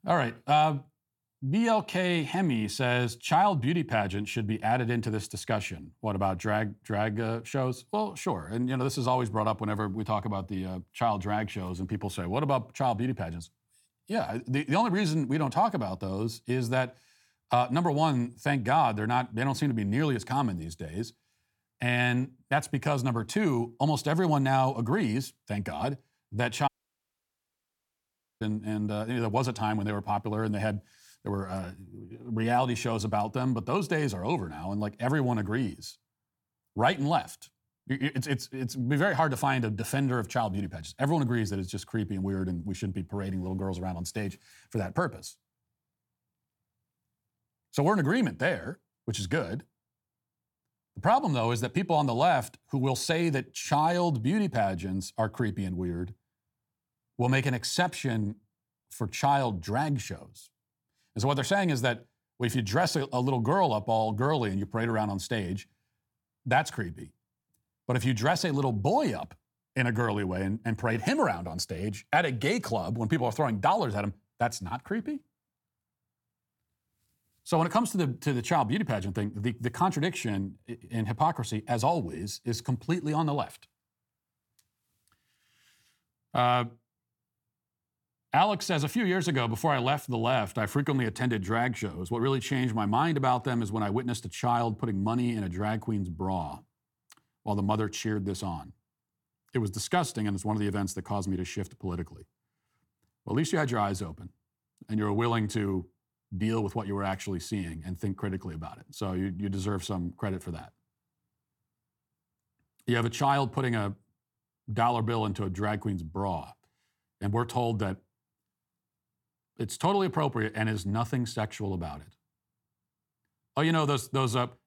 All right. Uh, BLK Hemi says, child beauty pageants should be added into this discussion. What about drag drag uh, shows? Well, sure. And, you know, this is always brought up whenever we talk about the uh, child drag shows and people say, what about child beauty pageants? Yeah. The, the only reason we don't talk about those is that, uh, number one, thank God, they're not, they don't seem to be nearly as common these days. And that's because, number two, almost everyone now agrees, thank God, that child weird, and, and uh, you know, there was a time when they were popular and they had, there were uh, reality shows about them, but those days are over now, and like everyone agrees. Right and left. It's, it's, it's very hard to find a defender of child beauty pageants. Everyone agrees that it's just creepy and weird and we shouldn't be parading little girls around on stage for that purpose. So we're in agreement there, which is good. The problem though is that people on the left who will say that child beauty pageants are creepy and weird Will make an exception for child drag shows. And so what they're saying is that if you dress a little girl up all girly and you parade around on stage, that's creepy. But if you dress a little boy up in a girly way and, and parade him around on stage at a gay club when people are throwing dollars at him, that's not creepy. So when it comes to the to the child beauty pageant thing, the, the contradiction in hypocrisy, as always, is completely on the left. Uh, Alex says, a few years ago, before I left the left, I frequently attended drag shows. What really changed my mind about them is when I witnessed a child putting money in a drag queen's bra while the mother cheered this on. It was disgusting, and it's one of the events that caused me to shift politically. Well, at least you had your eyes open, and you were willing to deal with what you were actually seeing and think critically about it. So you, you deserve some credit for that. You have a child putting a dollar bill into a drag queen's bra, and we're told that it's totally appropriate and is nothing sexual about it. Oh, you know those, those uh,